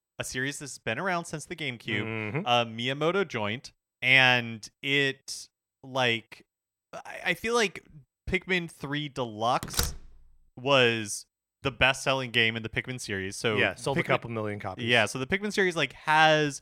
a series that's been around since the GameCube, mm-hmm. uh, Miyamoto Joint. And it, like, I feel like Pikmin 3 Deluxe was the best selling game in the Pikmin series. So, yeah, sold Pik- a couple million copies. Yeah. So, the Pikmin series, like, has